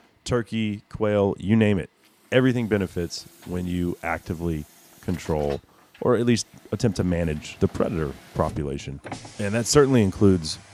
turkey, quail you name it everything benefits when you actively control or at least attempt to manage the predator population and that certainly includes